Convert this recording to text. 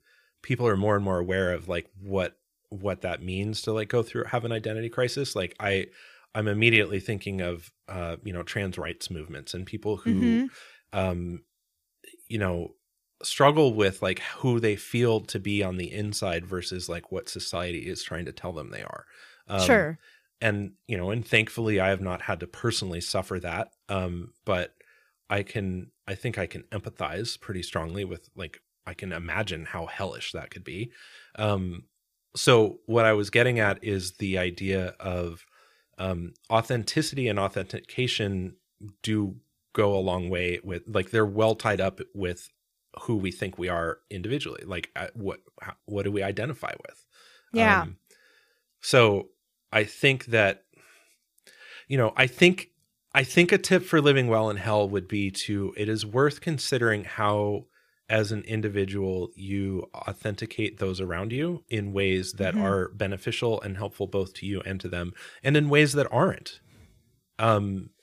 people are more and more aware of like what what that means to like go through have an identity crisis like i I'm immediately thinking of uh, you know trans rights movements and people who mm-hmm. um, you know struggle with like who they feel to be on the inside versus like what society is trying to tell them they are um, sure and you know and thankfully I have not had to personally suffer that um but I can I think I can empathize pretty strongly with like I can imagine how hellish that could be. Um so what I was getting at is the idea of um authenticity and authentication do go a long way with like they're well tied up with who we think we are individually. Like what what do we identify with? Yeah. Um, so I think that you know, I think I think a tip for living well in hell would be to it is worth considering how as an individual you authenticate those around you in ways that mm-hmm. are beneficial and helpful both to you and to them and in ways that aren't. Um